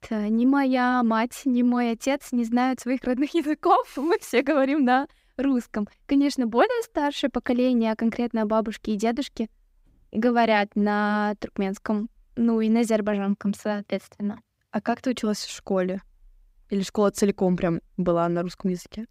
ни моя мать, ни мой отец не знают своих родных языков. Мы все говорим на русском. Конечно, более старшее поколение, конкретно бабушки и дедушки, говорят на туркменском, ну и на азербайджанском, соответственно. А как ты училась в школе? Или школа целиком прям была на русском языке?